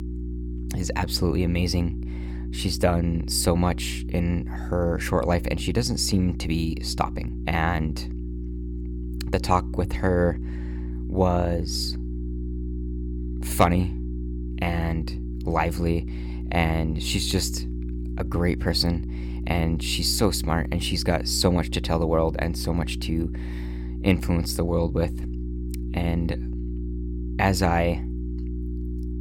is absolutely amazing She's done so much in her short life and she doesn't seem to be stopping. And the talk with her was funny and lively. And she's just a great person. And she's so smart and she's got so much to tell the world and so much to influence the world with. And as I